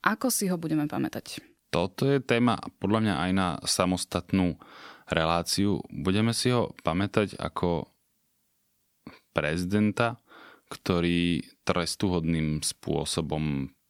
Ako si ho budeme pamätať? Toto je téma podľa mňa aj na samostatnú reláciu. Budeme si ho pamätať ako prezidenta, ktorý trestúhodným spôsobom